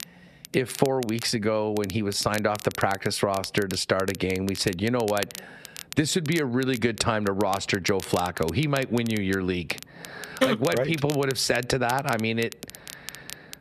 if four weeks ago when he was signed off the practice roster to start a game, we said, you know what? this would be a really good time to roster joe flacco he might win you your league like what right. people would have said to that i mean it